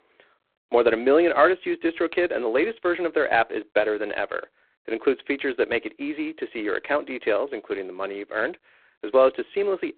More than a million artists use DistroKid, and the latest version of their app is better than ever. It includes features that make it easy to see your account details, including the money you've earned, as well as to seamlessly